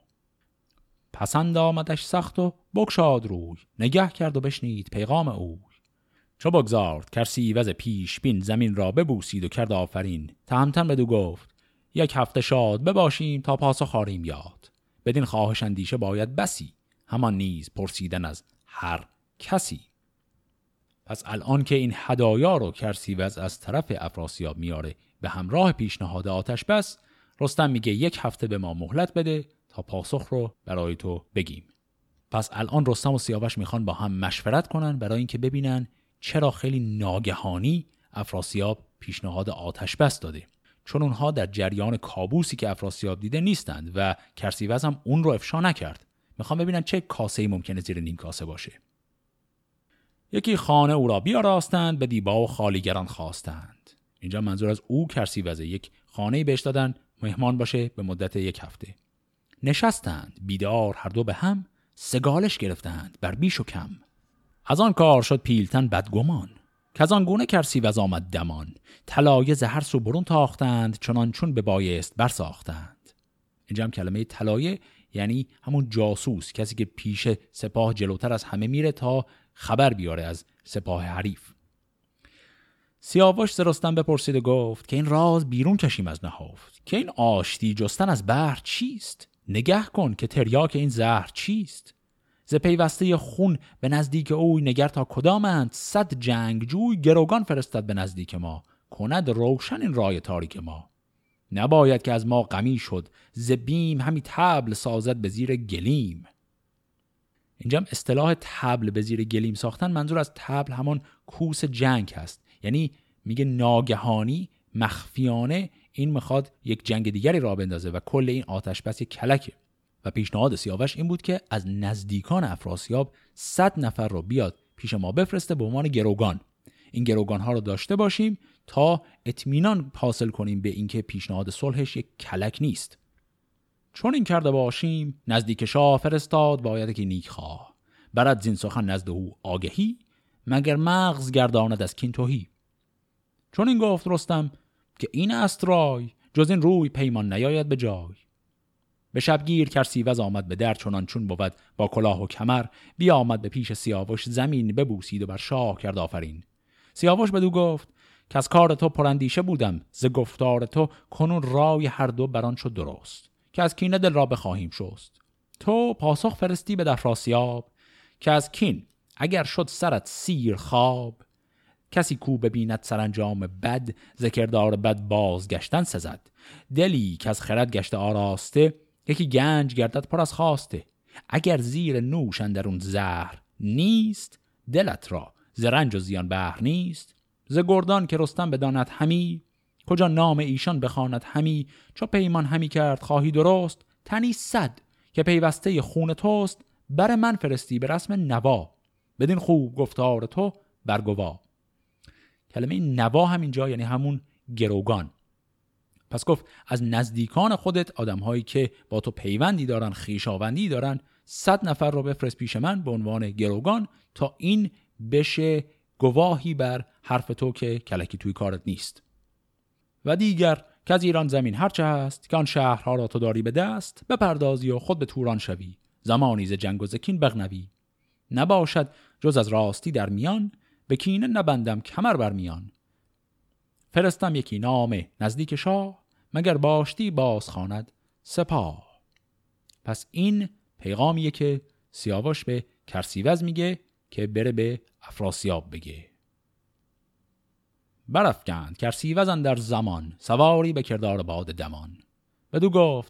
پسند آمدش سخت و بکشاد روی نگه کرد و بشنید پیغام او چو کرسی وز پیش بین زمین را ببوسید و کرد آفرین تهمتن به دو گفت یک هفته شاد بباشیم تا پاس خاریم یاد بدین خواهش اندیشه باید بسی همان نیز پرسیدن از هر کسی پس الان که این هدایا رو کرسی وز از طرف افراسیاب میاره به همراه پیشنهاد آتش بس رستم میگه یک هفته به ما مهلت بده تا پاسخ رو برای تو بگیم پس الان رستم و سیاوش میخوان با هم مشورت کنن برای اینکه ببینن چرا خیلی ناگهانی افراسیاب پیشنهاد آتش بست داده چون اونها در جریان کابوسی که افراسیاب دیده نیستند و کرسیوز هم اون رو افشا نکرد میخوان ببینن چه کاسه ممکنه زیر نیم کاسه باشه یکی خانه او را بیاراستند به دیبا و خالیگران خواستند اینجا منظور از او کرسیوزه یک خانه بهش دادن مهمان باشه به مدت یک هفته نشستند بیدار هر دو به هم سگالش گرفتند بر بیش و کم از آن کار شد پیلتن بدگمان که از آن گونه کرسی و از آمد دمان تلایه زهر سو برون تاختند چنان چون به بایست برساختند انجام کلمه تلایه یعنی همون جاسوس کسی که پیش سپاه جلوتر از همه میره تا خبر بیاره از سپاه حریف سیاواش درستن بپرسید و گفت که این راز بیرون کشیم از نهافت که این آشتی جستن از بر چیست نگه کن که تریاک این زهر چیست؟ ز پیوسته خون به نزدیک اوی نگر تا کدامند صد جنگجوی گروگان فرستد به نزدیک ما کند روشن این رای تاریک ما نباید که از ما غمی شد ز بیم همی تبل سازد به زیر گلیم اینجا اصطلاح تبل به زیر گلیم ساختن منظور از تبل همان کوس جنگ هست یعنی میگه ناگهانی مخفیانه این میخواد یک جنگ دیگری را بندازه و کل این آتش پس یک کلکه و پیشنهاد سیاوش این بود که از نزدیکان افراسیاب 100 نفر رو بیاد پیش ما بفرسته به عنوان گروگان این گروگان ها رو داشته باشیم تا اطمینان حاصل کنیم به اینکه پیشنهاد صلحش یک کلک نیست چون این کرده باشیم نزدیک شاه فرستاد و که نیک خواه برد زین سخن نزد او آگهی مگر مغز گرداند از کین توهی چون این گفت رستم که این است رای جز این روی پیمان نیاید به جای به شب گیر کر سیوز آمد به در چنان چون بود با کلاه و کمر بی آمد به پیش سیاوش زمین ببوسید و بر شاه کرد آفرین سیاوش بدو گفت که از کار تو پرندیشه بودم ز گفتار تو کنون رای هر دو بران شد درست که از کینه دل را بخواهیم شست تو پاسخ فرستی به سیاب که از کین اگر شد سرت سیر خواب کسی کو ببیند سرانجام بد ذکردار بد باز سزد دلی که از خرد گشته آراسته یکی گنج گردد پر از خواسته اگر زیر نوش اون زهر نیست دلت را زرنج و زیان بهر نیست ز گردان که رستن بداند همی کجا نام ایشان بخواند همی چو پیمان همی کرد خواهی درست تنی صد که پیوسته خون توست بر من فرستی به رسم نوا بدین خوب گفتار تو برگوا کلمه نوا همینجا یعنی همون گروگان پس گفت از نزدیکان خودت آدم هایی که با تو پیوندی دارن خیشاوندی دارن صد نفر رو بفرست پیش من به عنوان گروگان تا این بشه گواهی بر حرف تو که کلکی توی کارت نیست و دیگر که از ایران زمین هرچه هست که آن شهرها را تو داری به دست به پردازی و خود به توران شوی زمانی ز جنگ و زکین بغنوی نباشد جز از راستی در میان به نبندم کمر بر میان فرستم یکی نامه نزدیک شاه مگر باشتی باز خواند سپاه پس این پیغامیه که سیاوش به کرسیوز میگه که بره به افراسیاب بگه برفکند کرسیوزن در زمان سواری به کردار باد دمان دو